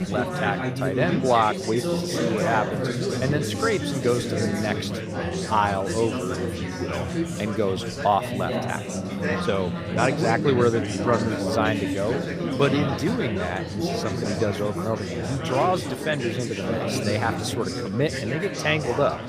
left tackle tight end block waits to see what happens and then scrapes and goes to the next aisle over if you will and goes off left tackle so not exactly where the run was designed to go but in doing that, and this is something he does over and over again, he draws defenders into the mess. They have to sort of commit and they get tangled up